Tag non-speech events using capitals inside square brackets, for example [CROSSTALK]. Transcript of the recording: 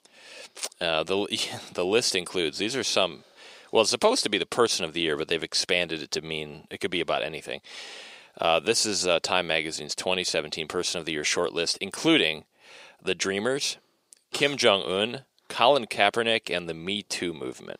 Uh, the [LAUGHS] The list includes these are some, well, it's supposed to be the Person of the Year, but they've expanded it to mean it could be about anything. Uh, this is uh, Time Magazine's 2017 Person of the Year shortlist, including The Dreamers, Kim Jong Un, Colin Kaepernick, and the Me Too